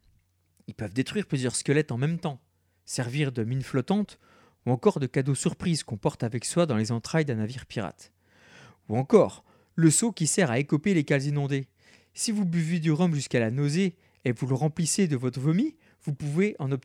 Ils peuvent détruire plusieurs squelettes en même temps, servir de mine flottante, ou encore de cadeau surprise qu'on porte avec soi dans les entrailles d'un navire pirate. Ou encore le saut qui sert à écoper les cales inondées. Si vous buvez du rhum jusqu'à la nausée et vous le remplissez de votre vomi, vous pouvez en